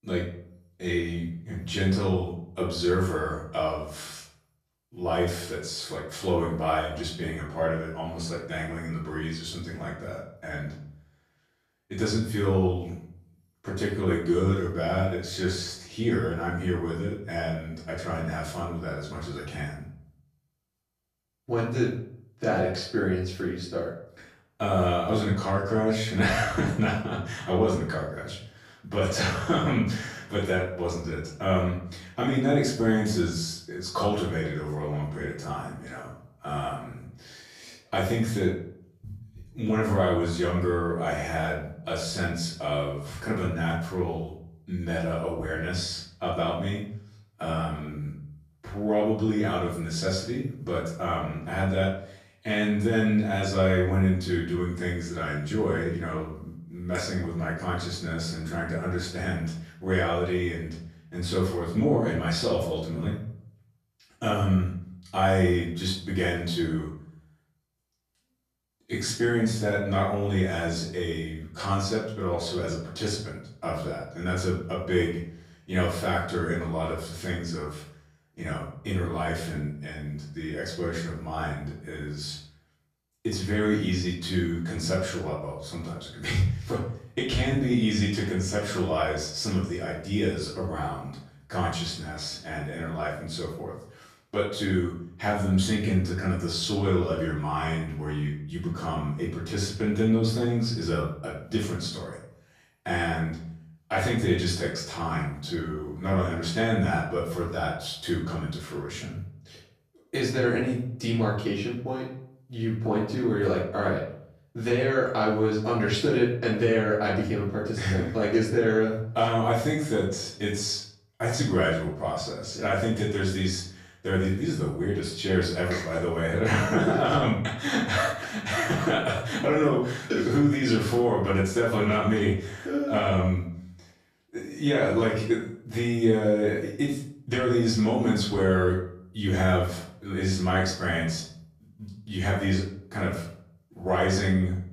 like, a gentle observer of life that's like flowing by and just being a part of it, almost like dangling in the breeze or something like that. And it doesn't feel particularly good or bad. It's just here and I'm here with it. And I try and have fun with that as much as I can. When did that experience for you start? Uh, I was in a car crash and no, I wasn't a car crash but um, but that wasn't it um I mean that experience is is cultivated over a long period of time, you know um I think that whenever I was younger, I had a sense of kind of a natural meta awareness about me um probably out of necessity, but um I had that. And then, as I went into doing things that I enjoy, you know, messing with my consciousness and trying to understand reality and and so forth more in myself, ultimately, um, I just began to experience that not only as a concept but also as a participant of that, and that's a a big, you know, factor in a lot of the things of. You know inner life and and the exploration of mind is it's very easy to conceptualize well sometimes it can be it can be easy to conceptualize some of the ideas around consciousness and inner life and so forth but to have them sink into kind of the soil of your mind where you you become a participant in those things is a, a different story and I think that it just takes time to not only understand that, but for that to come into fruition. Is there any demarcation point you point to where you're like, "All right, there I was understood it, and there I became a participant"? Like, is there? A... Um, I think that it's it's a gradual process, yeah. and I think that there's these there are these, these are the weirdest chairs ever, by the way. um, I don't know who these are for, but it's definitely not me. Um, yeah, like the, uh, it's, there are these moments where you have, this is my experience, you have these kind of rising